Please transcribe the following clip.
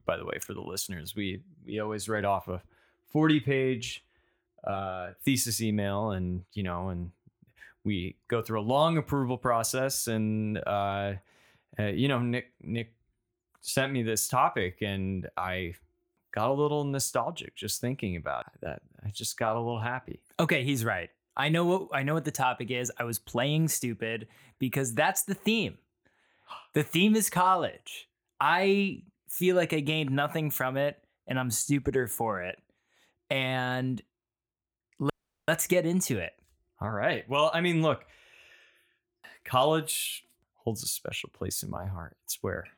by the way for the listeners we we always write off a 40 page uh, thesis email, and you know, and we go through a long approval process. And uh, uh, you know, Nick, Nick sent me this topic, and I got a little nostalgic just thinking about that. I just got a little happy. Okay, he's right. I know what I know what the topic is. I was playing stupid because that's the theme. The theme is college. I feel like I gained nothing from it, and I'm stupider for it. And Let's get into it. All right. Well, I mean, look, college holds a special place in my heart. It's where